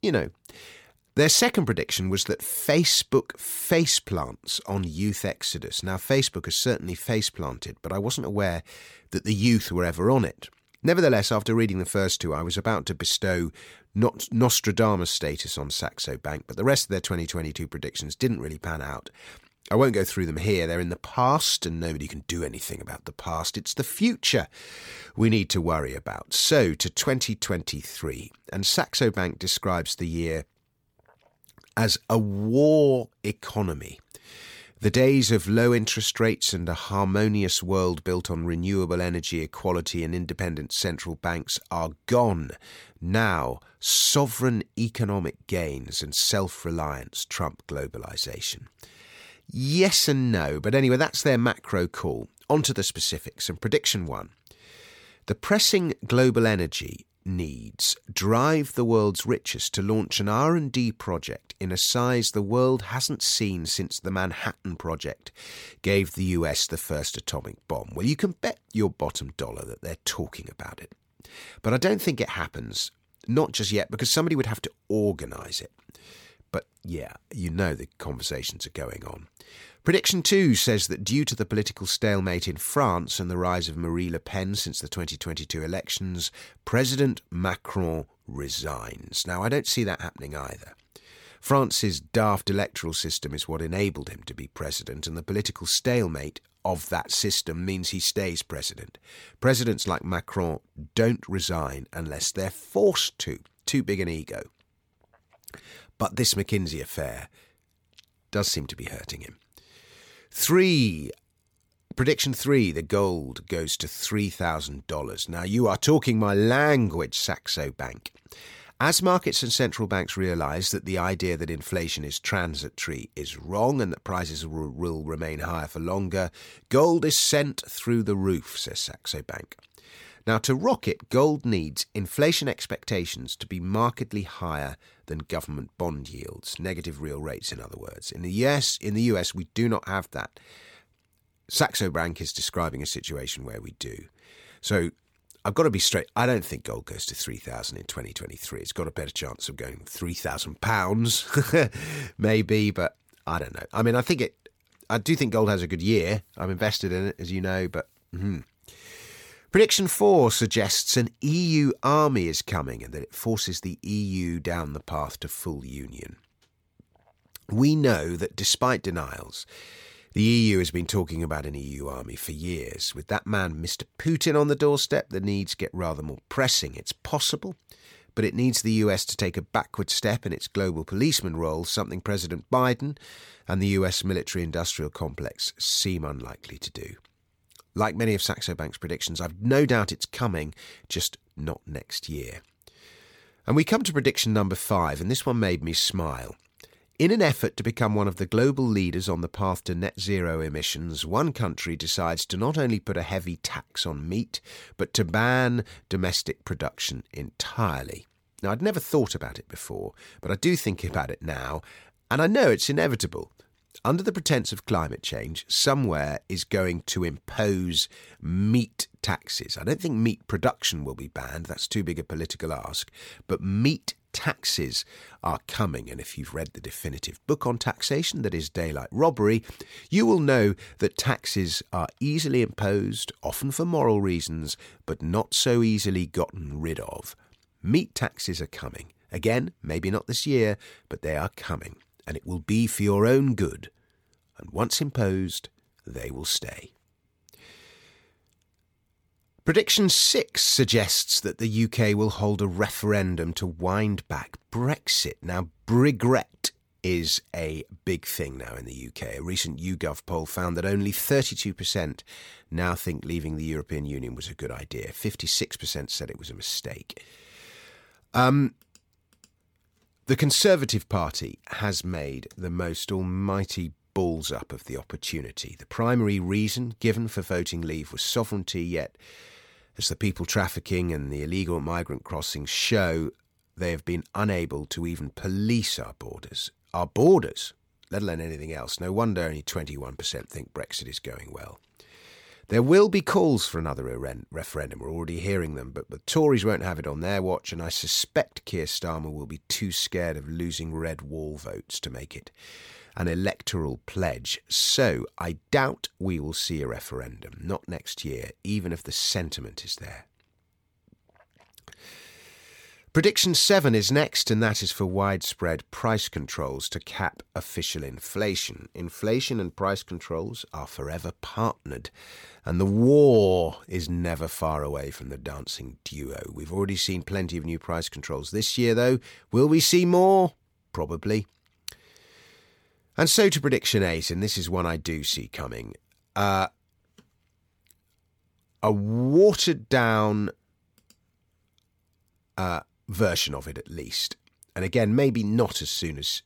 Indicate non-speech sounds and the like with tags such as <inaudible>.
you know their second prediction was that facebook faceplants on youth exodus now facebook has certainly faceplanted but i wasn't aware that the youth were ever on it nevertheless after reading the first two i was about to bestow not nostradamus status on saxo bank but the rest of their 2022 predictions didn't really pan out I won't go through them here they're in the past and nobody can do anything about the past it's the future we need to worry about so to 2023 and Saxo Bank describes the year as a war economy the days of low interest rates and a harmonious world built on renewable energy equality and independent central banks are gone now sovereign economic gains and self-reliance trump globalization yes and no but anyway that's their macro call onto the specifics and prediction one the pressing global energy needs drive the world's richest to launch an r&d project in a size the world hasn't seen since the manhattan project gave the us the first atomic bomb well you can bet your bottom dollar that they're talking about it but i don't think it happens not just yet because somebody would have to organize it but yeah, you know the conversations are going on. Prediction 2 says that due to the political stalemate in France and the rise of Marie Le Pen since the 2022 elections, President Macron resigns. Now, I don't see that happening either. France's daft electoral system is what enabled him to be president, and the political stalemate of that system means he stays president. Presidents like Macron don't resign unless they're forced to. Too big an ego but this mckinsey affair does seem to be hurting him three prediction 3 the gold goes to $3000 now you are talking my language saxo bank as markets and central banks realize that the idea that inflation is transitory is wrong and that prices will remain higher for longer gold is sent through the roof says saxo bank now to rocket gold needs inflation expectations to be markedly higher than government bond yields negative real rates in other words in the US, in the US we do not have that Saxo Bank is describing a situation where we do so i've got to be straight i don't think gold goes to 3000 in 2023 it's got a better chance of going 3000 pounds <laughs> maybe but i don't know i mean i think it i do think gold has a good year i'm invested in it as you know but hmm. Prediction four suggests an EU army is coming and that it forces the EU down the path to full union. We know that despite denials, the EU has been talking about an EU army for years. With that man, Mr. Putin, on the doorstep, the needs get rather more pressing. It's possible, but it needs the US to take a backward step in its global policeman role, something President Biden and the US military industrial complex seem unlikely to do like many of Saxo Bank's predictions i've no doubt it's coming just not next year and we come to prediction number 5 and this one made me smile in an effort to become one of the global leaders on the path to net zero emissions one country decides to not only put a heavy tax on meat but to ban domestic production entirely now i'd never thought about it before but i do think about it now and i know it's inevitable under the pretense of climate change, somewhere is going to impose meat taxes. I don't think meat production will be banned, that's too big a political ask. But meat taxes are coming. And if you've read the definitive book on taxation, that is Daylight Robbery, you will know that taxes are easily imposed, often for moral reasons, but not so easily gotten rid of. Meat taxes are coming. Again, maybe not this year, but they are coming and it will be for your own good and once imposed they will stay prediction 6 suggests that the uk will hold a referendum to wind back brexit now bregret is a big thing now in the uk a recent yougov poll found that only 32% now think leaving the european union was a good idea 56% said it was a mistake um the Conservative Party has made the most almighty balls up of the opportunity. The primary reason given for voting leave was sovereignty, yet, as the people trafficking and the illegal migrant crossings show, they have been unable to even police our borders. Our borders, let alone anything else. No wonder only 21% think Brexit is going well. There will be calls for another re- referendum. We're already hearing them, but the Tories won't have it on their watch. And I suspect Keir Starmer will be too scared of losing red wall votes to make it an electoral pledge. So I doubt we will see a referendum. Not next year, even if the sentiment is there. Prediction seven is next, and that is for widespread price controls to cap official inflation. Inflation and price controls are forever partnered, and the war is never far away from the dancing duo. We've already seen plenty of new price controls this year, though. Will we see more? Probably. And so to prediction eight, and this is one I do see coming. Uh, a watered down. Uh, Version of it at least, and again, maybe not as soon as